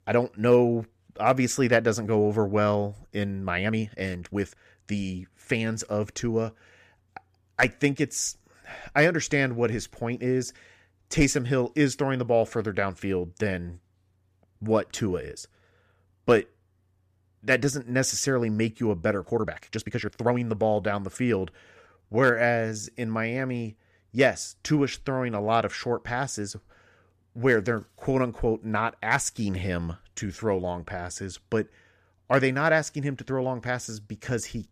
I don't know. Obviously, that doesn't go over well in Miami and with the fans of Tua. I think it's. I understand what his point is. Taysom Hill is throwing the ball further downfield than what Tua is, but that doesn't necessarily make you a better quarterback just because you're throwing the ball down the field. Whereas in Miami, yes, Tua is throwing a lot of short passes, where they're quote unquote not asking him to throw long passes. But are they not asking him to throw long passes because he